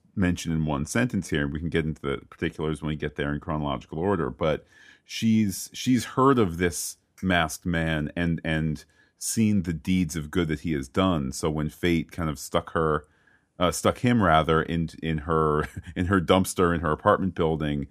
mention in one sentence here, and we can get into the particulars when we get there in chronological order, but she's she's heard of this masked man and and seen the deeds of good that he has done so when fate kind of stuck her uh stuck him rather in in her in her dumpster in her apartment building